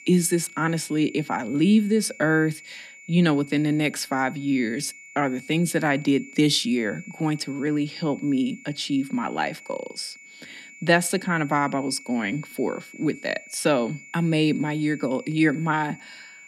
Is this honestly, if I leave this earth, you know, within the next five years are the things that I did this year going to really help me achieve my life goals. That's the kind of vibe I was going for with that, so I made my year goal year my